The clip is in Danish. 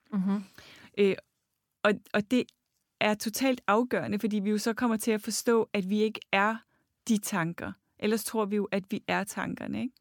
Mm-hmm. Øh, og, og det er totalt afgørende, fordi vi jo så kommer til at forstå, at vi ikke er de tanker. Ellers tror vi jo, at vi er tankerne,